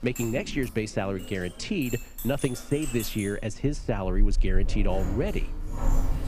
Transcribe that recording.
making next year's base salary guaranteed. Nothing saved this year as his salary was guaranteed already.